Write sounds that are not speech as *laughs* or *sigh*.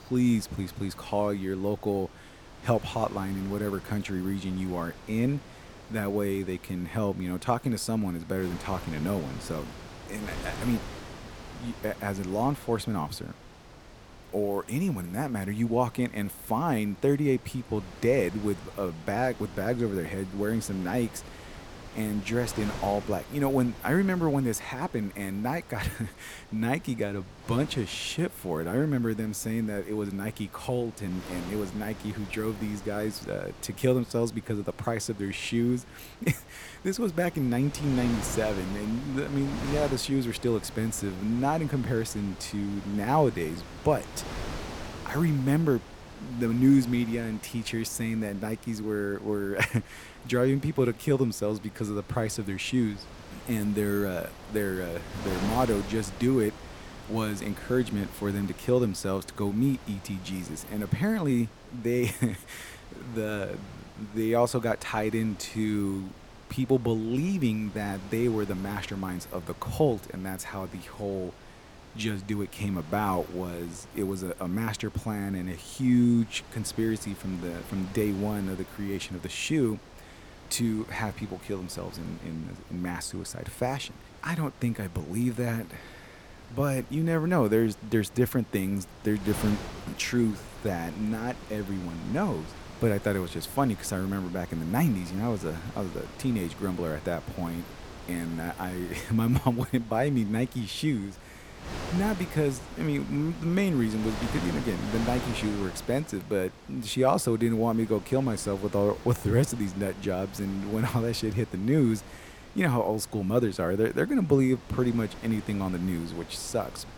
please, please call your local help hotline in whatever country region you are in. That way they can help. You know, talking to someone is better than talking to no one. So, and I mean, as a law enforcement officer, or anyone in that matter you walk in and find 38 people dead with a bag with bags over their head wearing some nikes and dressed in all black you know when i remember when this happened and nike got, *laughs* nike got a bunch of shit for it i remember them saying that it was nike cult and, and it was nike who drove these guys uh, to kill themselves because of the price of their shoes *laughs* this was back in 1997 and i mean yeah the shoes are still expensive not in comparison to nowadays but i remember the news media and teachers saying that nike's were were *laughs* driving people to kill themselves because of the price of their shoes and their uh, their uh, their motto just do it was encouragement for them to kill themselves to go meet et jesus and apparently they *laughs* the they also got tied into people believing that they were the masterminds of the cult and that's how the whole Just do it came about was it was a a master plan and a huge conspiracy from the from day one of the creation of the shoe, to have people kill themselves in in in mass suicide fashion. I don't think I believe that, but you never know. There's there's different things. There's different truth that not everyone knows. But I thought it was just funny because I remember back in the nineties, you know, I was a I was a teenage grumbler at that point, and I my mom wouldn't buy me Nike shoes not because i mean the main reason was because you know again the nike shoes were expensive but she also didn't want me to go kill myself with all with the rest of these nut jobs and when all that shit hit the news you know how old school mothers are they're, they're going to believe pretty much anything on the news which sucks